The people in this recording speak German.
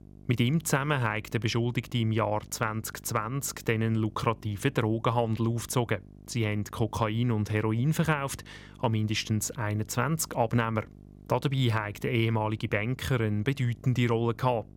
Mit ihm zusammen hat der Beschuldigte im Jahr 2020 einen lukrativen Drogenhandel aufgezogen. Sie haben Kokain und Heroin verkauft an mindestens 21 Abnehmer. Dabei hat der ehemalige Banker eine bedeutende Rolle gehabt.